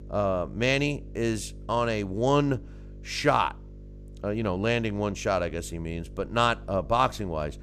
uh, Manny is on a one shot, uh, you know, landing one shot, I guess he means, but not uh, boxing wise.